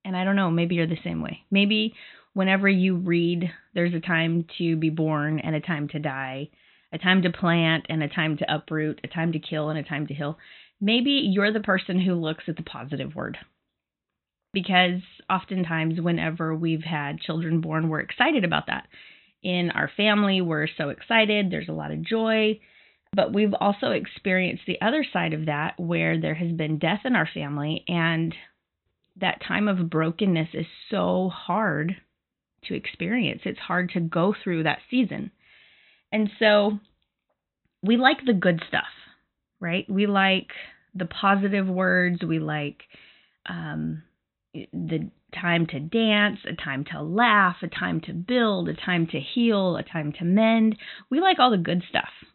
And I don't know, maybe you're the same way. Maybe whenever you read, there's a time to be born and a time to die, a time to plant and a time to uproot, a time to kill and a time to heal. Maybe you're the person who looks at the positive word because oftentimes whenever we've had children born we're excited about that in our family we're so excited there's a lot of joy but we've also experienced the other side of that where there has been death in our family and that time of brokenness is so hard to experience it's hard to go through that season and so we like the good stuff right we like the positive words we like um, the time to dance, a time to laugh, a time to build, a time to heal, a time to mend. We like all the good stuff,